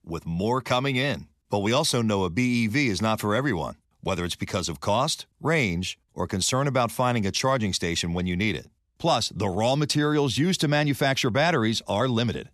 with more coming in. But we also know a BEV is not for everyone, whether it's because of cost, range, or concern about finding a charging station when you need it. Plus, the raw materials used to manufacture batteries are limited.